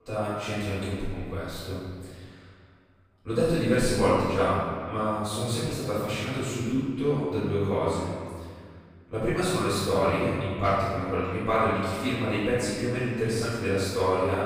c'entri anche un po' con questo. L'ho detto diverse volte già, ma sono sempre stato affascinato su tutto da due cose. La prima sono le storie, in parte come quella di mio padre, di chi firma dei pezzi più o meno interessanti della storia